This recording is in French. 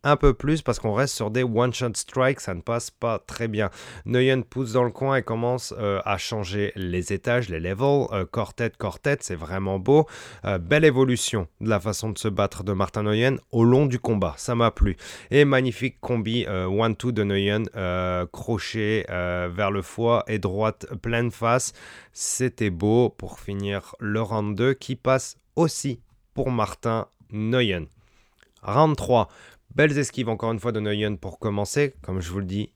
un peu plus parce qu'on reste sur des one-shot strikes. Ça ne passe pas très bien. Neuillen pousse dans le coin et commence euh, à changer les étages, les levels. quartet, euh, tête, c'est vraiment beau. Euh, belle évolution de la façon de se battre de Martin Noyen au long du combat. Ça m'a plu. Et magnifique combi euh, one-two de Neuillen. Euh, crochet euh, vers le foie et droite. Pleine face, c'était beau pour finir le round 2 qui passe aussi pour Martin Neuen. Round 3, belles esquives encore une fois de Neuen pour commencer. Comme je vous le dis,